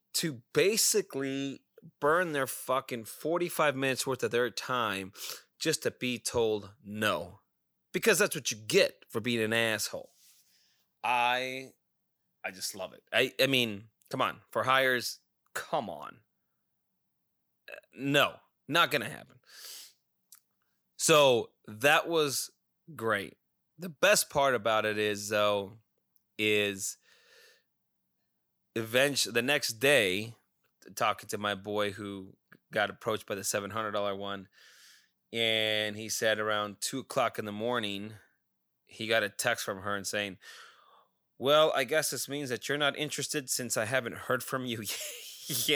to basically burn their fucking forty-five minutes worth of their time just to be told no because that's what you get for being an asshole i i just love it i i mean come on for hires come on no not gonna happen so that was great the best part about it is though is eventually the next day talking to my boy who got approached by the $700 one and he said, around two o'clock in the morning, he got a text from her and saying, "Well, I guess this means that you're not interested, since I haven't heard from you